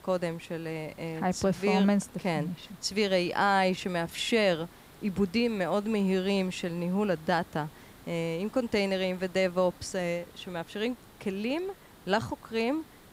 קודם, של uh, צביר, כן, צביר AI, שמאפשר עיבודים מאוד מהירים של ניהול הדאטה, uh, עם קונטיינרים ודאב-אופס, uh, שמאפשרים כלים לחוקרים